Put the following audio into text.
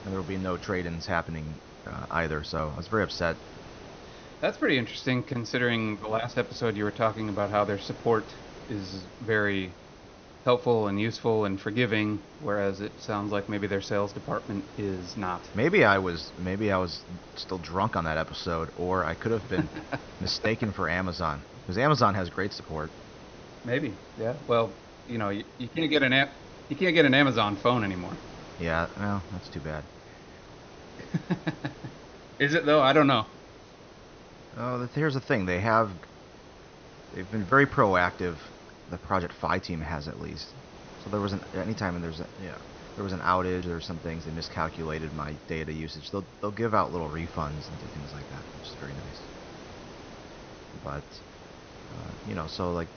and there will be no trade-ins happening uh, either. So I was very upset. That's pretty interesting considering the last episode you were talking about how their support is very helpful and useful and forgiving whereas it sounds like maybe their sales department is not. Maybe I was maybe I was still drunk on that episode or I could have been mistaken for Amazon. Cuz Amazon has great support. Maybe. Yeah. Well, you know, you, you can't get an app. You can't get an Amazon phone anymore. Yeah, well, that's too bad. is it though? I don't know. Oh, uh, here's the thing. They have, they've been very proactive. The Project Fi team has at least. So there was not an, any time there's you yeah, there was an outage. There were some things they miscalculated my data usage. They'll they'll give out little refunds and do things like that, which is very nice. But, uh, you know, so like